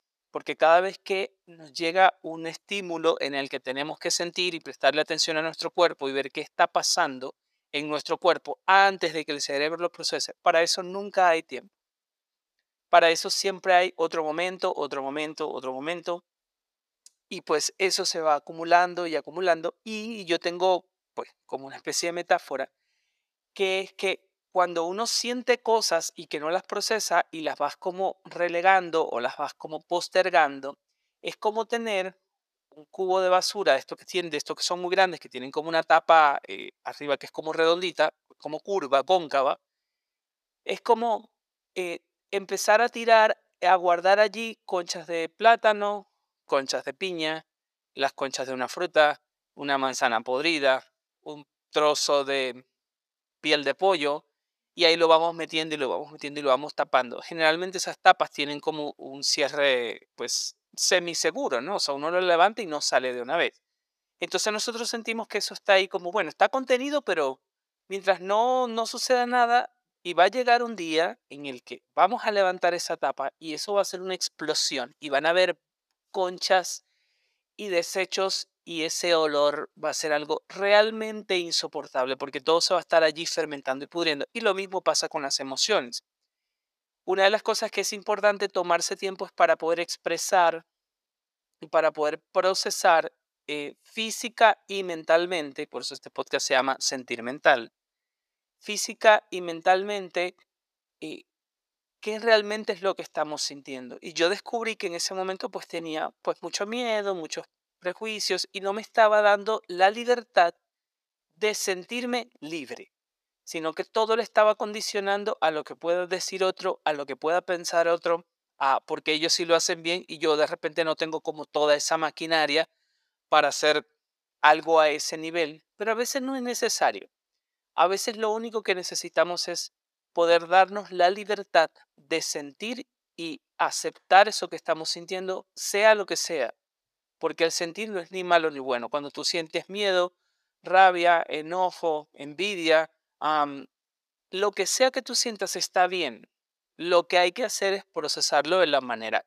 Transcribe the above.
porque cada vez que nos llega un estímulo en el que tenemos que sentir y prestarle atención a nuestro cuerpo y ver qué está pasando en nuestro cuerpo antes de que el cerebro lo procese, para eso nunca hay tiempo. Para eso siempre hay otro momento, otro momento, otro momento. Y pues eso se va acumulando y acumulando. Y yo tengo, pues, como una especie de metáfora, que es que... Cuando uno siente cosas y que no las procesa y las vas como relegando o las vas como postergando, es como tener un cubo de basura, de esto que tienen, de estos que son muy grandes, que tienen como una tapa eh, arriba que es como redondita, como curva, cóncava, es como eh, empezar a tirar, a guardar allí conchas de plátano, conchas de piña, las conchas de una fruta, una manzana podrida, un trozo de piel de pollo. Y ahí lo vamos metiendo y lo vamos metiendo y lo vamos tapando. Generalmente esas tapas tienen como un cierre, pues semi seguro, ¿no? O sea, uno lo levanta y no sale de una vez. Entonces nosotros sentimos que eso está ahí como, bueno, está contenido, pero mientras no, no suceda nada y va a llegar un día en el que vamos a levantar esa tapa y eso va a ser una explosión y van a haber conchas y desechos y ese olor va a ser algo realmente insoportable porque todo se va a estar allí fermentando y pudriendo y lo mismo pasa con las emociones una de las cosas que es importante tomarse tiempo es para poder expresar y para poder procesar eh, física y mentalmente por eso este podcast se llama sentir mental física y mentalmente eh, qué realmente es lo que estamos sintiendo y yo descubrí que en ese momento pues tenía pues mucho miedo muchos y no me estaba dando la libertad de sentirme libre, sino que todo le estaba condicionando a lo que pueda decir otro, a lo que pueda pensar otro, a porque ellos sí lo hacen bien y yo de repente no tengo como toda esa maquinaria para hacer algo a ese nivel, pero a veces no es necesario. A veces lo único que necesitamos es poder darnos la libertad de sentir y aceptar eso que estamos sintiendo, sea lo que sea. Porque el sentir no es ni malo ni bueno. Cuando tú sientes miedo, rabia, enojo, envidia, um, lo que sea que tú sientas está bien. Lo que hay que hacer es procesarlo de la manera